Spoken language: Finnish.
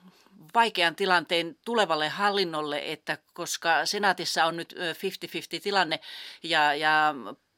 vaikean tilanteen tulevalle hallinnolle, että koska senaatissa on nyt 50-50 tilanne ja, ja